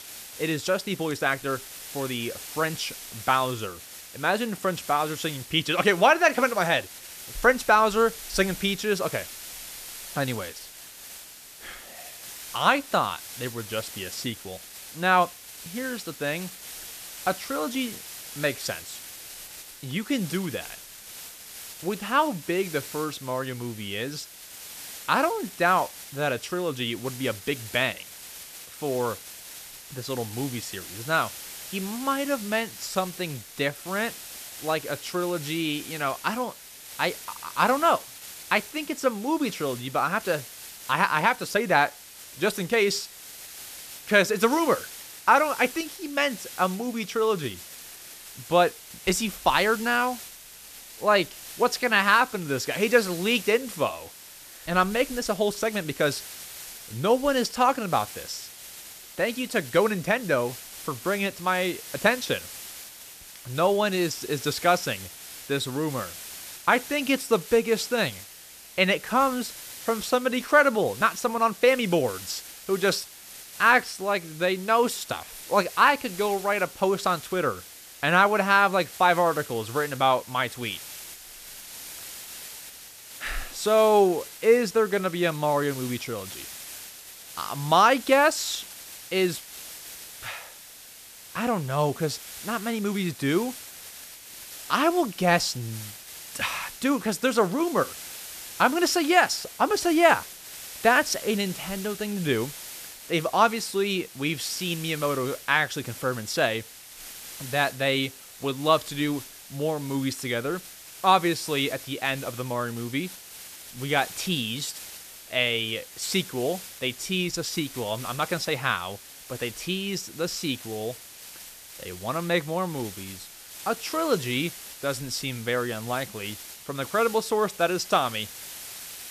It is just the voice actor for the French Bowser. Imagine French Bowser singing Peaches. Okay, why did that come into my head? French Bowser singing Peaches. Okay. Anyways, I thought there would just be a sequel. Now, here's the thing a trilogy makes sense you can do that with how big the first mario movie is i don't doubt that a trilogy would be a big bang for this little movie series now he might have meant something different like a trilogy you know i don't i i don't know i think it's a movie trilogy but i have to i, I have to say that just in case because it's a rumor i don't i think he meant a movie trilogy but is he fired now like what's gonna happen to this guy he just leaked info and i'm making this a whole segment because no one is talking about this thank you to go nintendo for bringing it to my attention no one is, is discussing this rumor i think it's the biggest thing and it comes from somebody credible not someone on fami boards who just acts like they know stuff like i could go write a post on twitter and I would have like five articles written about my tweet. So, is there going to be a Mario movie trilogy? Uh, my guess is. I don't know, because not many movies do. I will guess. Dude, because there's a rumor. I'm going to say yes. I'm going to say yeah. That's a Nintendo thing to do. They've obviously. We've seen Miyamoto actually confirm and say. That they would love to do more movies together. Obviously, at the end of the Mario movie, we got teased a sequel. They teased a sequel. I'm not going to say how, but they teased the sequel. They want to make more movies. A trilogy doesn't seem very unlikely. From the credible source that is Tommy,